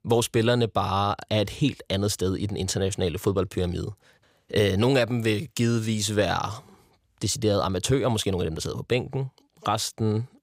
hvor spillerne bare er et helt andet sted i den internationale fodboldpyramide. Nogle af dem vil givetvis være deciderede amatører, måske nogle af dem der sidder på bænken resten